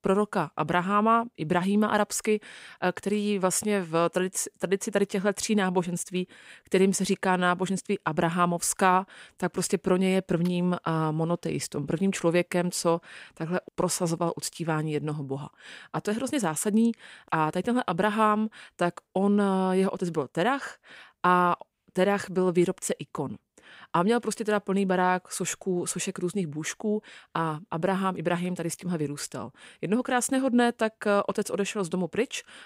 proroka Abraháma, Ibrahima arabsky, který vlastně v tradici, tradici tady těchto tří náboženství, kterým se říká náboženství abrahámovská, tak prostě pro ně je prvním monoteistem, prvním člověkem, co takhle prosazoval uctívání jednoho boha. A to je hrozně zásadní a tady tenhle Abraham, tak on, jeho otec byl Terach a Terach byl výrobce ikon. A měl prostě teda plný barák sošku, sošek různých bůžků a Abraham Ibrahim tady s tímhle vyrůstal. Jednoho krásného dne tak otec odešel z domu pryč